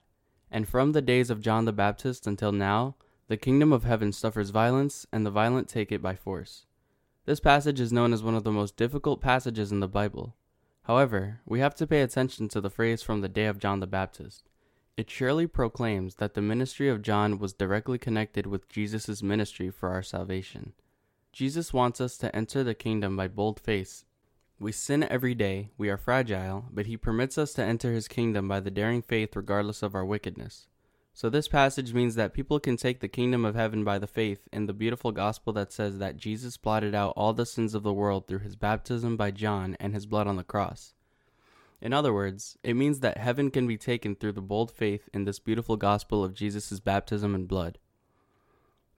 and from the days of john the baptist until now the kingdom of heaven suffers violence and the violent take it by force this passage is known as one of the most difficult passages in the bible however we have to pay attention to the phrase from the day of john the baptist it surely proclaims that the ministry of John was directly connected with Jesus' ministry for our salvation. Jesus wants us to enter the kingdom by bold faith. We sin every day, we are fragile, but he permits us to enter his kingdom by the daring faith regardless of our wickedness. So this passage means that people can take the kingdom of heaven by the faith in the beautiful gospel that says that Jesus blotted out all the sins of the world through his baptism by John and his blood on the cross. In other words, it means that heaven can be taken through the bold faith in this beautiful gospel of Jesus' baptism and blood.